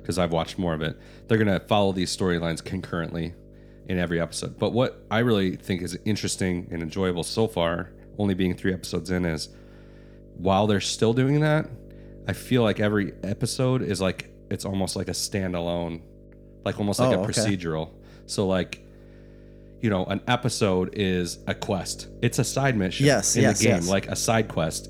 i've watched more of it they're gonna follow these storylines concurrently in every episode but what i really think is interesting and enjoyable so far only being three episodes in is while they're still doing that i feel like every episode is like it's almost like a standalone like almost like oh, a procedural okay. so like you know an episode is a quest it's a side mission yes, in yes, the game yes. like a side quest